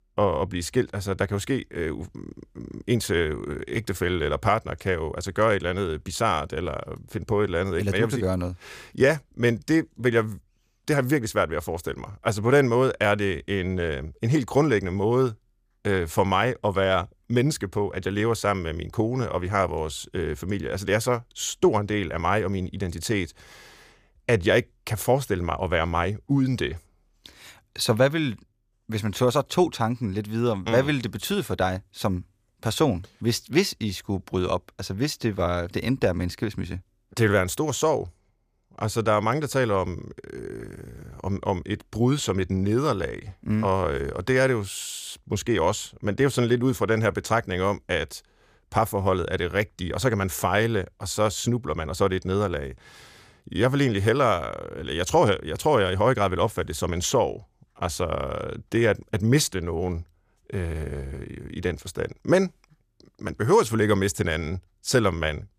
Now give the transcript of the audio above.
at, at blive skilt. Altså, der kan jo ske, at øh, ens ægtefælle eller partner kan jo altså, gøre et eller andet bisart eller finde på et eller andet. Eller ikke? Men jeg vil sige... gøre noget. Ja, men det, vil jeg... det har jeg virkelig svært ved at forestille mig. Altså, på den måde er det en, øh, en helt grundlæggende måde øh, for mig at være menneske på, at jeg lever sammen med min kone, og vi har vores øh, familie. Altså, det er så stor en del af mig og min identitet, at jeg ikke kan forestille mig at være mig uden det. Så hvad vil hvis man tog, så så to tanken lidt videre, mm. hvad ville det betyde for dig som person, hvis, hvis i skulle bryde op, altså hvis det var det endte der med en skilsmisse? Det ville være en stor sorg. Altså der er mange der taler om øh, om, om et brud som et nederlag. Mm. Og øh, og det er det jo s- måske også, men det er jo sådan lidt ud fra den her betragtning om at parforholdet er det rigtige, og så kan man fejle, og så snubler man, og så er det et nederlag. Jeg vil egentlig hellere, eller jeg tror jeg, jeg tror, jeg i høj grad vil opfatte det som en sorg. Altså, det er at, at miste nogen øh, i, i den forstand. Men man behøver selvfølgelig ikke at miste hinanden, selvom man